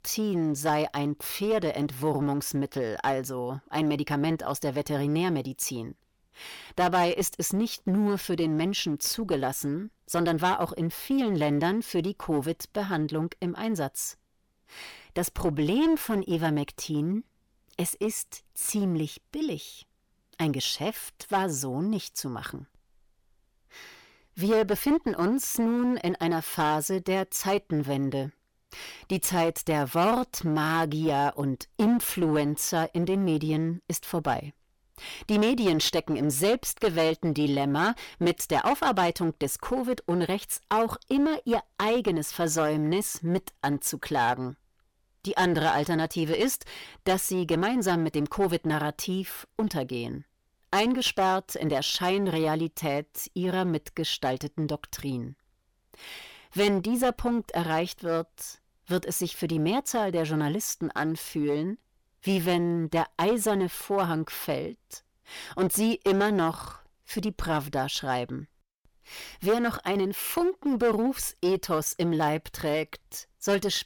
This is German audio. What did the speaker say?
sei ein Pferdeentwurmungsmittel, also ein Medikament aus der Veterinärmedizin. Dabei ist es nicht nur für den Menschen zugelassen, sondern war auch in vielen Ländern für die Covid-Behandlung im Einsatz. Das Problem von Ivermectin, es ist ziemlich billig. Ein Geschäft war so nicht zu machen. Wir befinden uns nun in einer Phase der Zeitenwende. Die Zeit der Wortmagier und Influencer in den Medien ist vorbei. Die Medien stecken im selbstgewählten Dilemma, mit der Aufarbeitung des Covid-Unrechts auch immer ihr eigenes Versäumnis mit anzuklagen. Die andere Alternative ist, dass sie gemeinsam mit dem Covid-Narrativ untergehen. Eingesperrt in der Scheinrealität ihrer mitgestalteten Doktrin. Wenn dieser Punkt erreicht wird, wird es sich für die Mehrzahl der Journalisten anfühlen, wie wenn der eiserne Vorhang fällt und sie immer noch für die Pravda schreiben. Wer noch einen Funken Berufsethos im Leib trägt, sollte